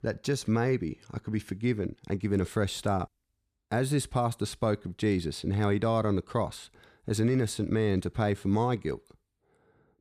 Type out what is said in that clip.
that just maybe I could be forgiven and given a fresh start. As this pastor spoke of Jesus and how he died on the cross as an innocent man to pay for my guilt,